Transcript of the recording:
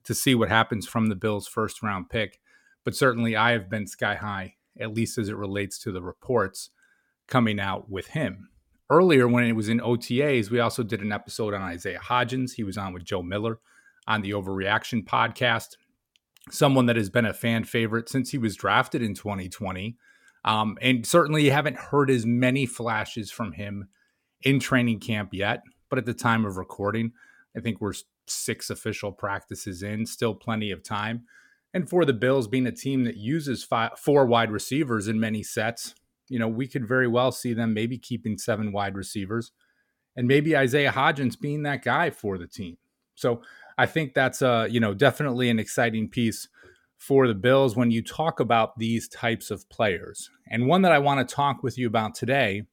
to see what happens from the Bills' first round pick. But certainly I have been sky high, at least as it relates to the reports. Coming out with him. Earlier, when it was in OTAs, we also did an episode on Isaiah Hodgins. He was on with Joe Miller on the Overreaction podcast. Someone that has been a fan favorite since he was drafted in 2020. Um, and certainly haven't heard as many flashes from him in training camp yet. But at the time of recording, I think we're six official practices in, still plenty of time. And for the Bills, being a team that uses five, four wide receivers in many sets, you know, we could very well see them maybe keeping seven wide receivers and maybe Isaiah Hodgins being that guy for the team. So I think that's, a, you know, definitely an exciting piece for the Bills when you talk about these types of players. And one that I want to talk with you about today